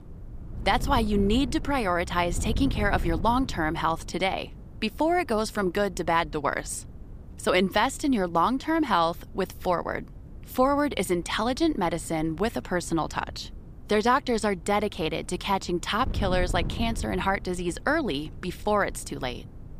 That's why you need to prioritize taking care of your long term health today, before it goes from good to bad to worse. So invest in your long term health with Forward. Forward is intelligent medicine with a personal touch. Their doctors are dedicated to catching top killers like cancer and heart disease early before it's too late.